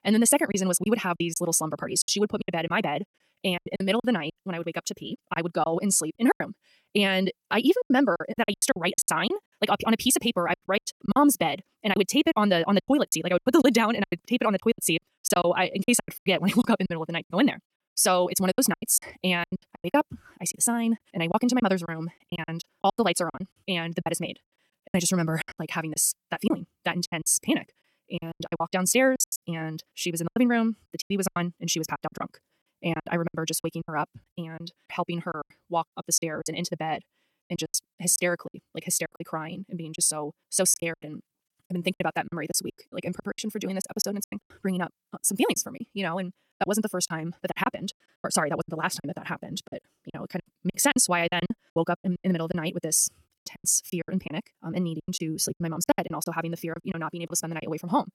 And then the second reason was we would have these little slumber parties. So she would put me to bed in my bed. And in the middle of the night, when I would wake up to pee, I would go and sleep in her room. And I even remember that I used to write a sign. Like a, on a piece of paper, I would write "mom's bed" and I would tape it on the on the toilet seat. Like I would put the lid down and I would tape it on the toilet seat. So I, in case I would forget when I woke up in the middle of the night to go in there. So it's one of those nights, and I wake up, I see the sign, and I walk into my mother's room, and all of the lights are on and the bed is made, and I just remember like having this that feeling that intense panic. And I walked downstairs and she was in the living room, the TV was on and she was passed out drunk. And I remember just waking her up and helping her walk up the stairs and into the bed and just hysterically, like hysterically crying and being just so so scared and I've been thinking about that memory this week, like in preparation for doing this episode. And it's been bringing up uh, some feelings for me, you know. And that wasn't the first time that that happened. Or, sorry, that wasn't the last time that that happened. But, you know, it kind of makes sense why I then woke up in, in the middle of the night with this intense fear and panic um, and needing to sleep in my mom's bed and also having the fear of, you know, not being able to spend the night away from home